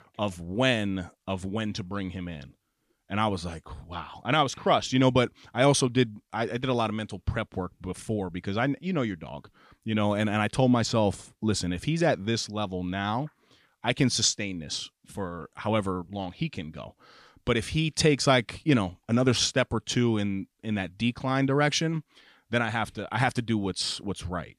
of when, of when to bring him in." And I was like, "Wow," and I was crushed, you know. But I also did, I, I did a lot of mental prep work before because I, you know, your dog, you know, and and I told myself, "Listen, if he's at this level now, I can sustain this for however long he can go." but if he takes like you know another step or two in in that decline direction then i have to i have to do what's what's right